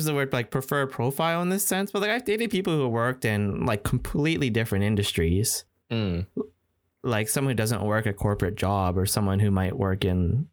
the word like preferred profile in this sense but like i've dated people who worked in like completely different industries mm. like someone who doesn't work a corporate job or someone who might work in